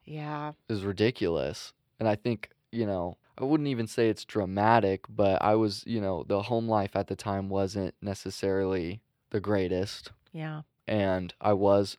Yeah, it was ridiculous. And I think you know, I wouldn't even say it's dramatic, but I was, you know, the home life at the time wasn't necessarily the greatest. Yeah, and I was